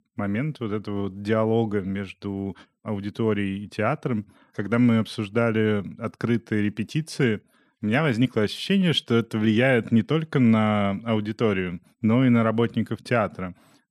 момент вот этого вот диалога между аудиторией и театром, когда мы обсуждали открытые репетиции. У меня возникло ощущение, что это влияет не только на аудиторию, но и на работников театра